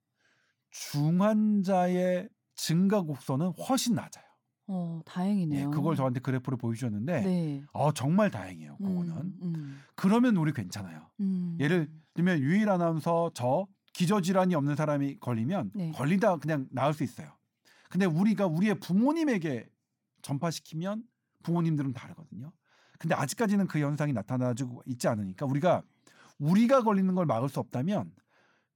중환자의 증가 곡선은 훨씬 낮아요. 어, 다행이네요. 네, 그걸 저한테 그래프를 보여주셨는데어 네. 정말 다행이에요. 그거는. 음, 음. 그러면 우리 괜찮아요. 음. 예를 들면 유일한 운서저 기저 질환이 없는 사람이 걸리면 네. 걸리다가 그냥 나을 수 있어요. 근데 우리가 우리의 부모님에게 전파시키면. 부모님들은 다르거든요 근데 아직까지는 그 현상이 나타나지고 있지 않으니까 우리가 우리가 걸리는 걸 막을 수 없다면